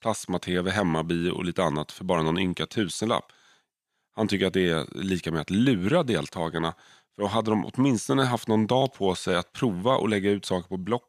hemmabio och lite annat för bara någon ynka tusenlapp. Han tycker att det är lika med att lura deltagarna. För Hade de åtminstone haft någon dag på sig att prova och lägga ut saker på